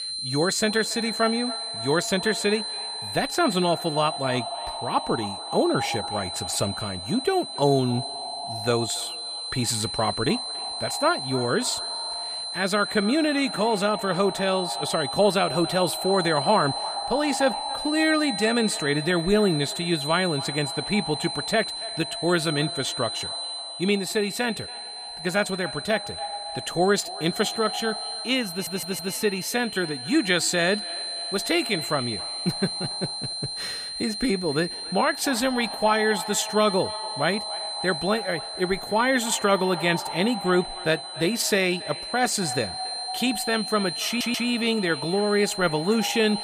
Your center city from you? Your center city? That sounds an awful lot like. Property ownership rights of some kind. You don't own those pieces of property. That's not yours. As our community calls out for hotels, uh, sorry, calls out hotels for their harm, police have clearly demonstrated their willingness to use violence against the people to protect the tourism infrastructure. You mean the city center? Because that's what they're protecting. The tourist infrastructure is the city center that you just said was taken from you. these people that marxism requires the struggle right They're bl- it requires a struggle against any group that they say oppresses them keeps them from achieving their glorious revolution